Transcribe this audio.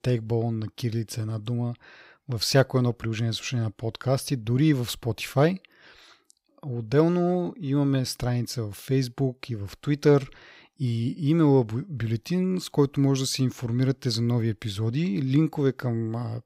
Techball на Кирлица една дума във всяко едно приложение за слушане на подкасти, дори и в Spotify. Отделно имаме страница в Facebook и в Twitter. И имейл бюлетин, с който може да се информирате за нови епизоди. Линкове към